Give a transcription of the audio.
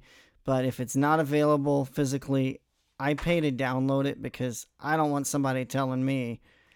but if it's not available physically, i pay to download it because i don't want somebody telling me,